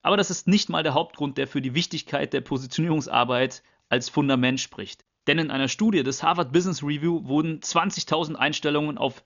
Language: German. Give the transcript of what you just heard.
Aber das ist nicht mal der Hauptgrund, der für die Wichtigkeit der Positionierungsarbeit als Fundament spricht. Denn in einer Studie des Harvard Business Review wurden 20.000 Einstellungen auf